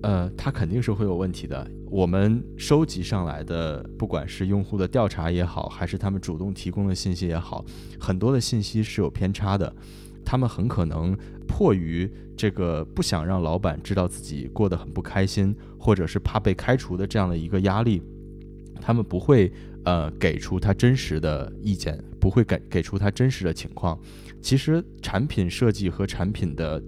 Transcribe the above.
呃，它肯定是会有问题的。我们收集上来的，不管是用户的调查也好，还是他们主动提供的信息也好，很多的信息是有偏差的。他们很可能迫于这个不想让老板知道自己过得很不开心，或者是怕被开除的这样的一个压力，他们不会呃给出他真实的意见。不会给给出他真实的情况。其实产品设计和产品的